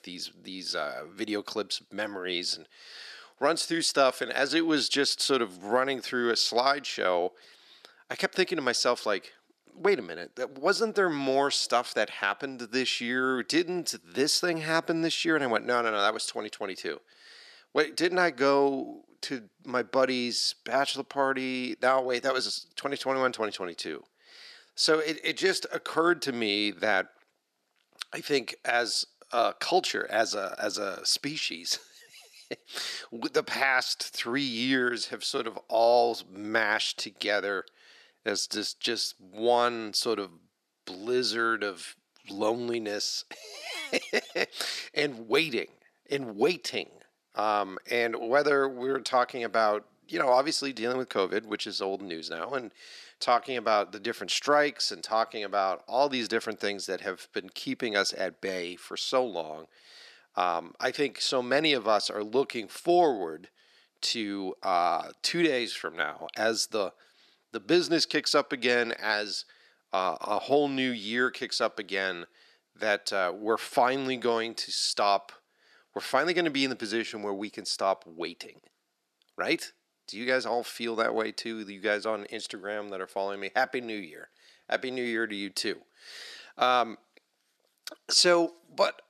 these these uh video clips memories and runs through stuff and as it was just sort of running through a slideshow i kept thinking to myself like Wait a minute, wasn't there more stuff that happened this year? Didn't this thing happen this year? And I went, no, no, no, that was 2022. Wait, didn't I go to my buddy's bachelor party? No, wait, that was 2021, 2022. So it, it just occurred to me that I think, as a culture, as a as a species, the past three years have sort of all mashed together. As just, just one sort of blizzard of loneliness and waiting, and waiting. Um, and whether we're talking about, you know, obviously dealing with COVID, which is old news now, and talking about the different strikes and talking about all these different things that have been keeping us at bay for so long, um, I think so many of us are looking forward to uh, two days from now as the. The business kicks up again as uh, a whole new year kicks up again. That uh, we're finally going to stop. We're finally going to be in the position where we can stop waiting, right? Do you guys all feel that way too? You guys on Instagram that are following me, happy new year! Happy new year to you too. Um. So, but